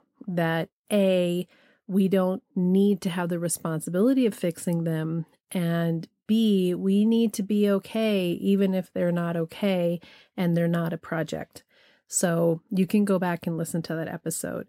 that a we don't need to have the responsibility of fixing them and B we need to be okay even if they're not okay and they're not a project. So you can go back and listen to that episode.